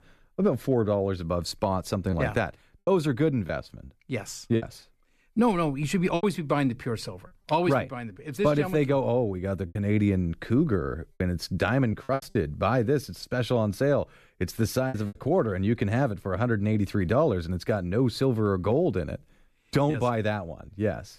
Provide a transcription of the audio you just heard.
about $4 above spot something like yeah. that those are good investment yes yes no, no, you should be, always be buying the pure silver. Always right. be buying the pure silver. But if they go, oh, we got the Canadian Cougar when it's diamond crusted, buy this. It's special on sale. It's the size of a quarter and you can have it for $183 and it's got no silver or gold in it. Don't yes. buy that one. Yes.